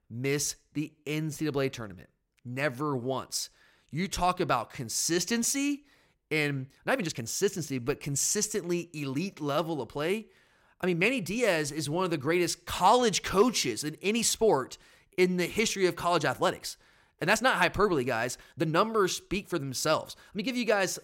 miss the NCAA tournament. Never once. You talk about consistency and not even just consistency, but consistently elite level of play. I mean, Manny Diaz is one of the greatest college coaches in any sport in the history of college athletics. And that's not hyperbole, guys. The numbers speak for themselves. Let me give you guys